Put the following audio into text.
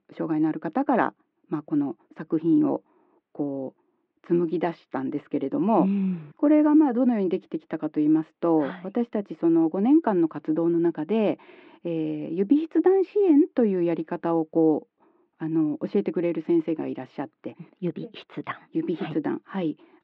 障害のある方から、まあ、この作品をこう紡ぎ出したんですけれども、うん、これがまあどのようにできてきたかといいますと、はい、私たちその5年間の活動の中で、えー、指筆談支援というやり方をこうあの教えてくれる先生がいらっしゃって指筆談指筆談、はいはい